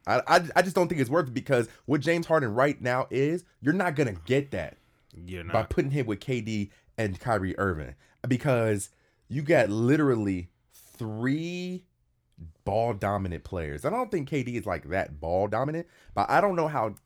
I, I I just don't think it's worth it because what James Harden right now is you're not gonna get that by putting him with KD and Kyrie Irving because you got literally three ball dominant players. I don't think KD is like that ball dominant, but I don't know how